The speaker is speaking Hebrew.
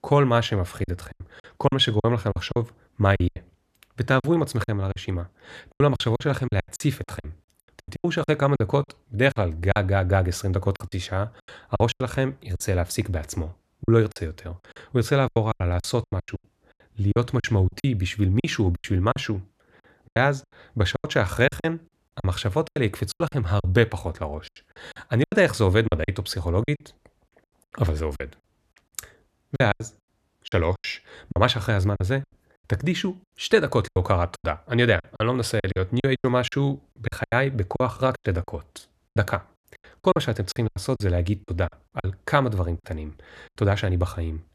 כל מה שמפחיד אתכם, כל מה שגורם לכם לחשוב, מה יהיה. ותעברו עם עצמכם לרשימה. תנו למחשבות שלכם להציף אתכם. אתם תראו שאחרי כמה דקות, בדרך כלל גג, גג, גג, 20 דקות, חצי שעה, הראש שלכם ירצה להפסיק בעצמו. הוא לא ירצה יותר. הוא ירצה לעבור הלאה, לעשות משהו. להיות משמעותי בשביל מישהו או בשביל משהו. ואז, בשעות שאחרי כן, המחשבות האלה יקפצו לכם הרבה פחות לראש. אני לא יודע איך זה עובד מדעית או פסיכולוגית, אבל זה עובד. ואז, שלוש, ממש אחרי הזמן הזה, תקדישו שתי דקות להוקרת תודה. אני יודע, אני לא מנסה להיות ניו-אייג' או משהו בחיי, בכוח, רק שתי דקות. דקה. כל מה שאתם צריכים לעשות זה להגיד תודה על כמה דברים קטנים. תודה שאני בחיים,